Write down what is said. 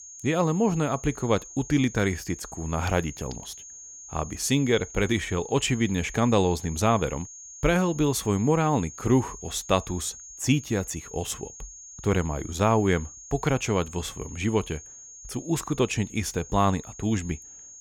je ale možné aplikovať utilitaristickú nahraditeľnosť. A aby Singer predišiel očividne škandalóznym záverom, prehlbil svoj morálny kruh o status cítiacich osôb, ktoré majú záujem pokračovať vo svojom živote, chcú uskutočniť isté plány a túžby,